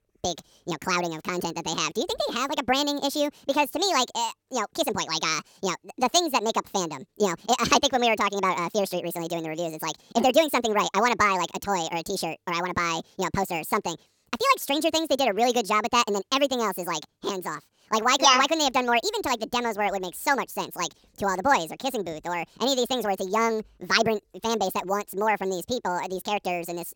big, you know, clouding of content that they have. Do you think they have like a branding issue? Because to me, like uh, you know, case in point, like uh, you know, th- the things that make up fandom. You know, it, I think when we were talking about uh, Fear Street recently, doing the reviews, it's like if they're doing something right, I want to buy like a toy or a T-shirt or I want to buy you know a poster or something. I feel like Stranger Things they did a really good job with that, and then everything else is like hands off. Like why could yeah. why couldn't they have done more? Even to like the demos where it would make so much sense, like to all the boys or kissing booth or any of these things where it's a young, vibrant. Fan base that wants more from these people, these characters, and this,